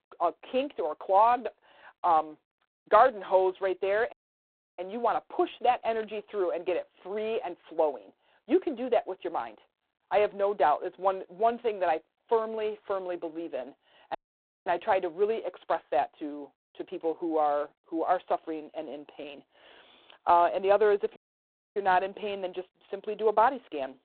a kinked or clogged um, garden hose right there, and you want to push that energy through and get it free and flowing. You can do that with your mind. I have no doubt. It's one, one thing that I firmly, firmly believe in. And I try to really express that to. To people who are, who are suffering and in pain. Uh, and the other is if you're not in pain, then just simply do a body scan.